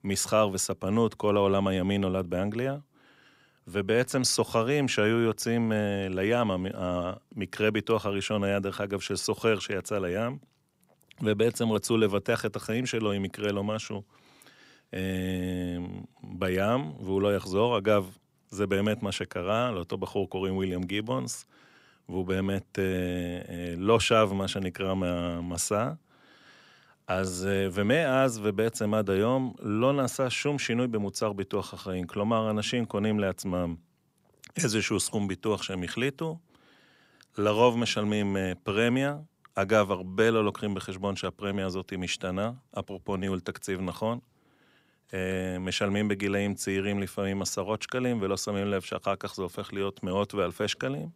מסחר וספנות, כל העולם הימין נולד באנגליה, ובעצם סוחרים שהיו יוצאים לים, המקרה ביטוח הראשון היה דרך אגב של סוחר שיצא לים, ובעצם רצו לבטח את החיים שלו אם יקרה לו משהו בים, והוא לא יחזור. אגב, זה באמת מה שקרה, לאותו בחור קוראים וויליאם גיבונס. והוא באמת אה, אה, לא שב, מה שנקרא, מהמסע. אז, אה, ומאז ובעצם עד היום, לא נעשה שום שינוי במוצר ביטוח החיים. כלומר, אנשים קונים לעצמם איזשהו סכום ביטוח שהם החליטו, לרוב משלמים אה, פרמיה. אגב, הרבה לא לוקחים בחשבון שהפרמיה הזאת היא משתנה, אפרופו ניהול תקציב נכון. אה, משלמים בגילאים צעירים לפעמים עשרות שקלים, ולא שמים לב שאחר כך זה הופך להיות מאות ואלפי שקלים.